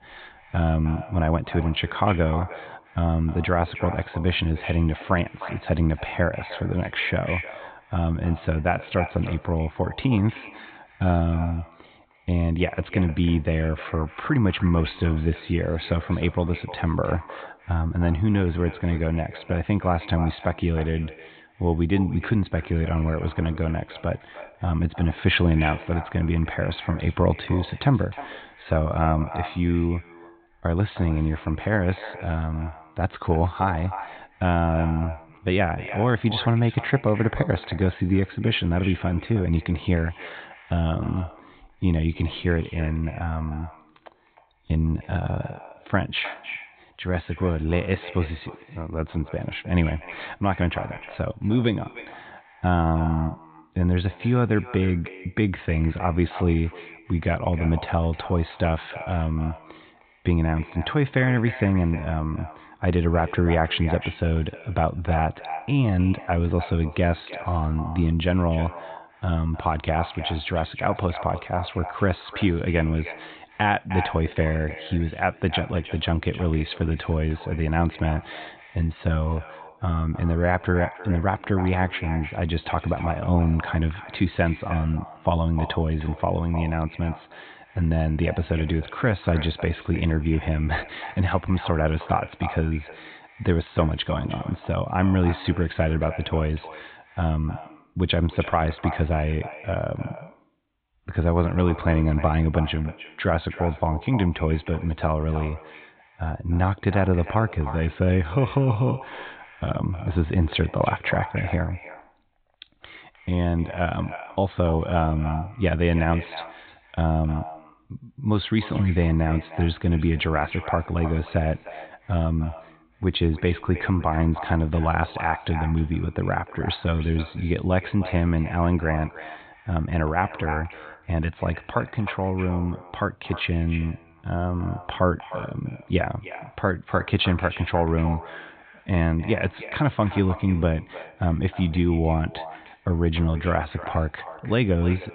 Um, when I went to it in Chicago, um, the Jurassic World exhibition is heading to France. It's heading to Paris for the next show, um, and so that starts on April 14th, um, and yeah, it's going to be there for pretty much most of this year, so from April to September, um, and then who knows where it's going to go next? But I think last time we speculated, well, we didn't, we couldn't speculate on where it was going to go next, but um, it's been officially announced that it's going to be in Paris from April to September. So um, if you are listening and you're from Paris. Um, that's cool. Hi, um, but yeah. Or if you just want to make a trip over to Paris to go see the exhibition, that'll be fun too. And you can hear, um, you know, you can hear it in um, in uh, French. Jurassic World. Les oh, that's in Spanish. Anyway, I'm not going to try that. So moving on. Um, and there's a few other big big things. Obviously, we got all the Mattel toy stuff. Um, being announced in Toy Fair and everything, and um, I did a Raptor Reactions episode about that, and I was also a guest on the In General um, podcast, which is Jurassic Outpost podcast, where Chris Pugh, again was at the Toy Fair. He was at the ju- like the junket release for the toys or the announcement, and so um, in the Raptor in the Raptor Reactions, I just talk about my own kind of two cents on following the toys and following the announcements. And then the episode I do with Chris, I just basically interview him and help him sort out his thoughts because there was so much going on. So I'm really super excited about the toys, um, which I'm surprised because I, um, because I wasn't really planning on buying a bunch of Jurassic World Fallen Kingdom toys, but Mattel really, uh, knocked it out of the park as they say, ho, ho, ho, this is insert the laugh track right here. And, um, also, um, yeah, they announced, um... Most recently they announced there's gonna be a Jurassic Park Lego set um, which is basically combines kind of the last act of the movie with the raptors. So there's you get Lex and Tim and Alan Grant um, and a raptor and it's like part control room, part kitchen, um, part um, yeah, part part kitchen, part control room. And yeah, it's kind of funky looking, but um, if you do want original Jurassic Park Legos,